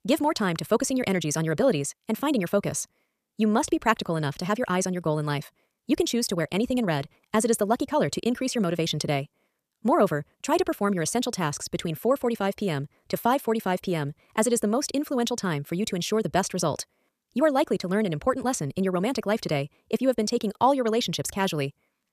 give more time to focusing your energies on your abilities and finding your focus. You must be practical enough to have your eyes on your goal in life. You can choose to wear anything in red, as it is the lucky color to increase your motivation today. Moreover, Try to perform your essential tasks between 4:45 p.m. to 5:45 p.m. as it is the most influential time for you to ensure the best result. You are likely to learn an important lesson in your romantic life today if you have been taking all your relationships casually.